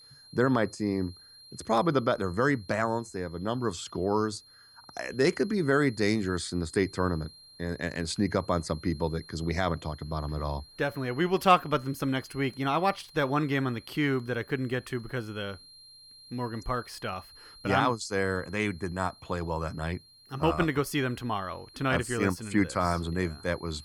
They're my team. It's probably the best. They're very balanced. They have a number of scores. They could be very dangerous in the state tournament and and sneak up on some people that because we haven't talked about them at all, definitely. we will talk about them some next week. You know, I watched that one game on the cube that I couldn't get to because of the Morgan Park stuff. but yeah, I was there. They did not play well that night. I'm hoping uh, to go see them tomorrow. Tonight, I've if you're seen listening, them a few to this. times, and yeah. that was